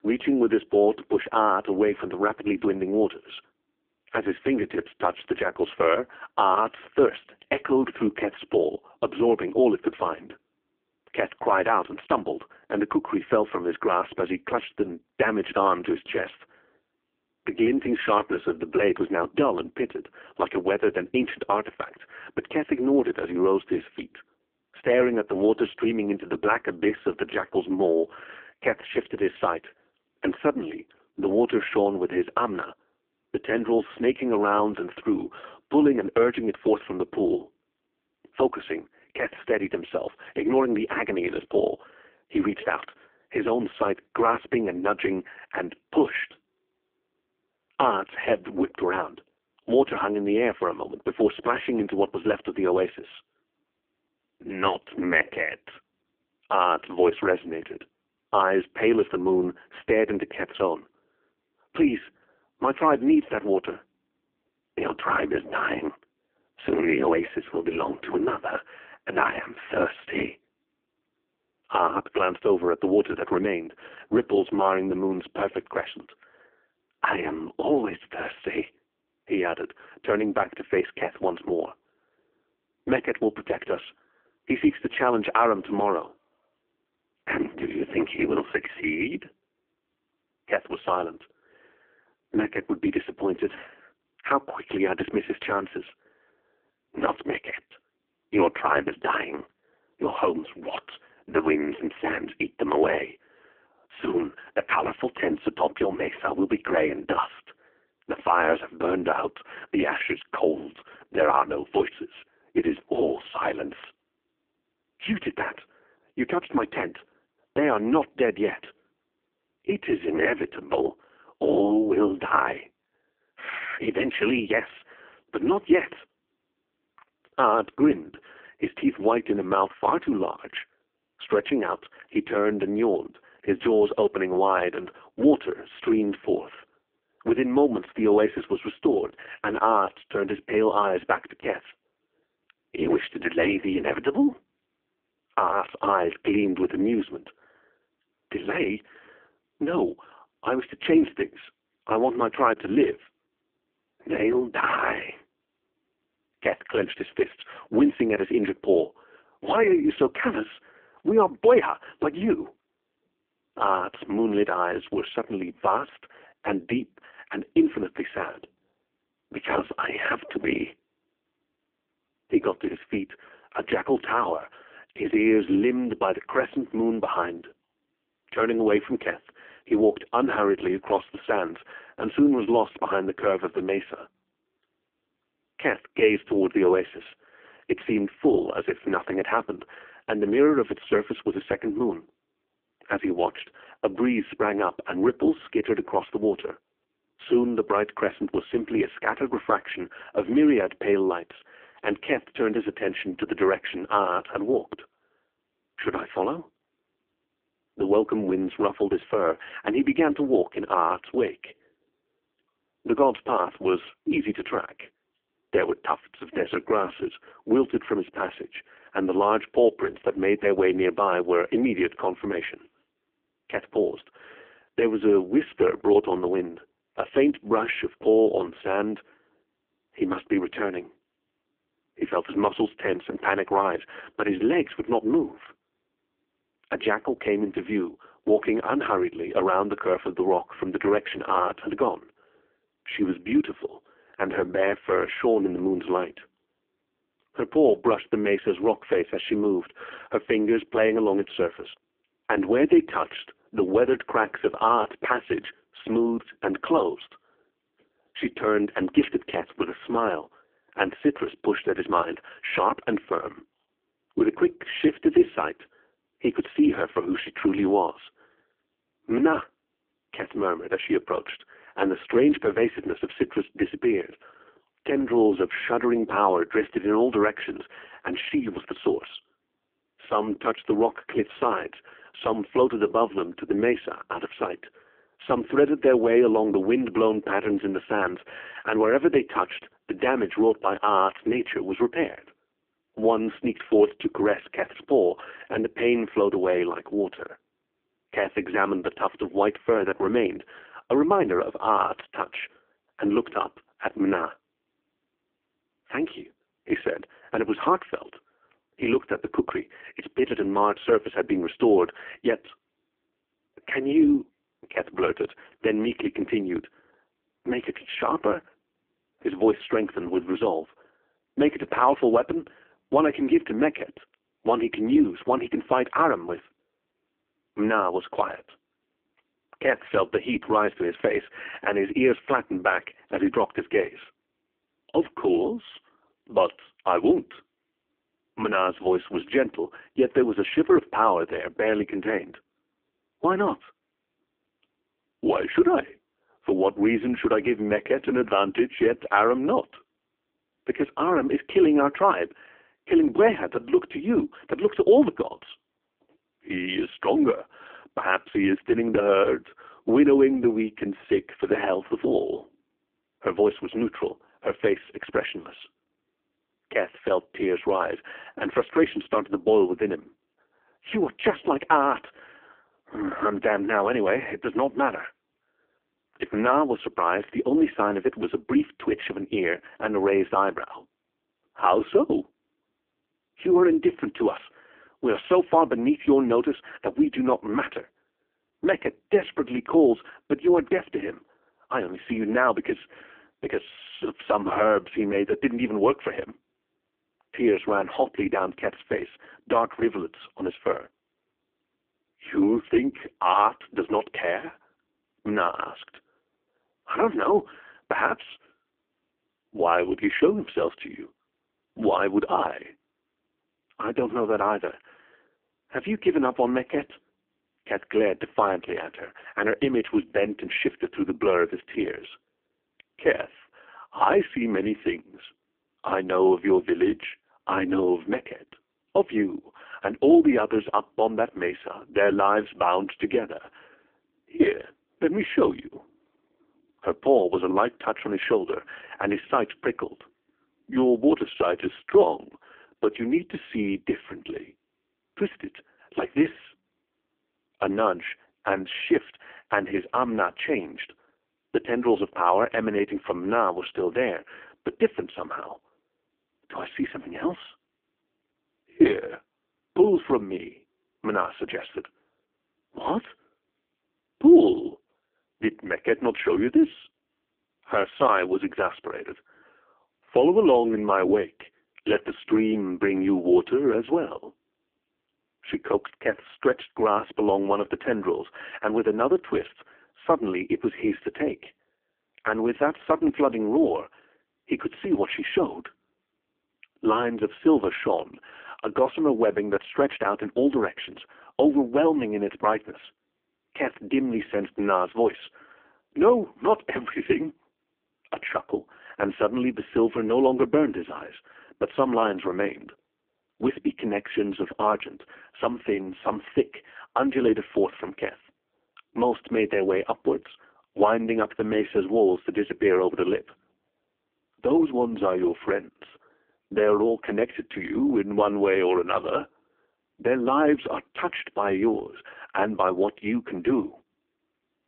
reaching with his paw to push Arth away from the rapidly dwindling waters. As his fingertips touched the jackal's fur, Arth's thirst echoed through Keth's paw, absorbing all it could find. Keth cried out and stumbled, and the kukri fell from his grasp as he clutched the damaged arm to his chest. The glinting sharpness of the blade was now dull and pitted, like a weathered and ancient artifact, but Keth ignored it as he rose to his feet. Staring at the water streaming into the black abyss of the Jackal's maw, Keth shifted his sight, and suddenly the water shone with his amna, the tendrils snaking around and through, pulling and urging it forth from the pool. Focusing, Keth steadied himself, ignoring the agony in his paw. He reached out, his own sight grasping and nudging, and pushed art's head whipped around. water hung in the air for a moment before splashing into what was left of the oasis. "not meket!" art's voice resonated. eyes pale as the moon stared into keth's own. "please, my tribe needs that water. your tribe is dying. soon the oasis will belong to another, and i am thirsty." art glanced over at the water that remained, ripples marring the moon's perfect crescent. I am always thirsty," he added, turning back to face Keth once more. "Meket will protect us. He seeks to challenge Aram tomorrow." "And do you think he will succeed?" Keth was silent. "Meket would be disappointed. How quickly I dismiss his chances." "Not, Meket. Your tribe is dying. Your homes rot. The winds and sands eat them away soon the colorful tents atop your mesa will be gray and dust the fires have burned out the ashes cold there are no voices it is all silence. you did that you touched my tent they are not dead yet it is inevitable all will die eventually yes but not yet art grinned his teeth white in a mouth far too large stretching out he turned and yawned. His jaws opening wide, and water streamed forth. Within moments, the oasis was restored, and Art turned his pale eyes back to Keth. You wish to delay the inevitable? Art's eyes gleamed with amusement. Delay? No, I wish to change things. I want my tribe to live. They'll die. Keth clenched his fists, wincing at his injured paw. Why are you so callous? We are Boyha, like you. Art's moonlit eyes were suddenly vast and deep and infinitely sad. Because I have to be. He got to his feet, a jackal tower, his ears limned by the crescent moon behind. Turning away from Keth, he walked unhurriedly across the sands and soon was lost behind the curve of the mesa. Keth gazed toward the oasis. It seemed full, as if nothing had happened, and the mirror of its surface was a second moon. As he watched, a breeze sprang up and ripples skittered across the water. Soon the bright crescent was simply a scattered refraction of myriad pale lights, and Keth turned his attention to the direction Art had walked. Should I follow? The welcome winds ruffled his fur, and he began to walk in Art's wake. The god's path was easy to track; there were tufts of desert grasses wilted from his passage, and the large paw prints that made their way nearby were immediate confirmation. Keth paused. There was a whisper brought on the wind, a faint brush of paw on sand. He must be returning. He felt his muscles tense and panic rise, but his legs would not move. A jackal came into view, walking unhurriedly around the curve of the rock from the direction Art had gone. She was beautiful, and her bare fur shone in the moon's light. Her paw brushed the mesa's rock face as she moved, her fingers playing along its surface, and where they touched, the weathered cracks of art passage smoothed and closed. She turned and gifted Keth with a smile, and Citrus pushed at his mind, sharp and firm. With a quick shift of his sight, he could see her for who she truly was. Mna, Keth murmured as she approached, and the strange pervasiveness of Citrus disappeared. Tendrils of shuddering power drifted in all directions, and she was the source. Some touched the rock cliff sides, some floated above them to the mesa out of sight, some threaded their way along the wind blown patterns in the sands, and wherever they touched, the damage wrought by Aat's nature was repaired. One sneaked forth to caress Keth's paw, and the pain flowed away like water. Keth examined the tuft of white fur that remained, a reminder of Aat's touch, and looked up at Mna. Thank you, he said, and it was heartfelt. He looked at the kukri. Its pitted and marred surface had been restored. Yet. Can you, Keth blurted, then meekly continued, make it sharper? His voice strengthened with resolve. Make it a powerful weapon? One I can give to Meket. One he can use? One he can fight Aram with? Mna was quiet. Keth felt the heat rise to his face, and his ears flattened back as he dropped his gaze. Of course. But I won't. Mana's voice was gentle, yet there was a shiver of power there barely contained. Why not? Why should I? For what reason should I give Meket an advantage, yet Aram not? Because Aram is killing our tribe, killing Bueha that look to you, that look to all the gods. He is stronger. Perhaps he is thinning the herd, winnowing the weak and sick for the health of all. Her voice was neutral, her face expressionless. Keth felt tears rise, and frustration started to boil within him. You are just like Art. I'm damned now anyway. It does not matter. If Mna was surprised, the only sign of it was a brief twitch of an ear and a raised eyebrow. How so? You are indifferent to us. We are so far beneath your notice that we do not matter. Mecca desperately calls, but you are deaf to him. I only see you now because. because of some herbs he made that didn't even work for him. Tears ran hotly down Keth's face, dark rivulets on his fur. You think Art does not care? Mna asked. I don't know, perhaps. Why would he show himself to you? Why would I? I don't know that either. Have you given up on Mequette? Keth glared defiantly at her, and her image was bent and shifted through the blur of his tears. Keth, I see many things. I know of your village i know of meket of you and all the others up on that mesa their lives bound together here let me show you her paw was a light touch on his shoulder and his sight prickled your water sight is strong but you need to see differently twist it like this a nudge and shift and his amna changed the tendrils of power emanating from na were still there but different somehow do I see something else? Here, pull from me, Mana suggested. What? Pull? Did Meket not show you this? Her sigh was exasperated. Follow along in my wake. Let the stream bring you water as well. She coaxed Keth's stretched grasp along one of the tendrils, and with another twist, suddenly it was his to take. And with that sudden flooding roar, he could see what she showed. Lines of silver shone, a gossamer webbing that stretched out in all directions, overwhelming in its brightness. Keth dimly sensed Na's voice. No, not everything! A chuckle, and suddenly the silver no longer burned his eyes, but some lines remained. Wispy connections of argent, some thin, some thick, undulated forth from Keth. Most made their way upwards, winding up the mesa's walls to disappear over the lip. Those ones are your friends. They are all connected to you in one way or another. Their lives are touched by yours and by what you can do.